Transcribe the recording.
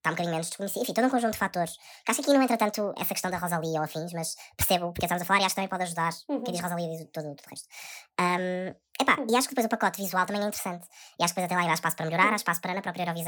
está um bocadinho menos desconhecido. Enfim, todo um conjunto de fatores. Acho que aqui não entra tanto essa questão da Rosalie ou afins, mas percebo porque estamos a falar e acho que também pode ajudar o uhum. que diz Rosalía diz todo o resto. Um, epá, uhum. E acho que depois o pacote visual também é interessante. E acho que depois até lá ainda há espaço para melhorar, uhum. há espaço para na própria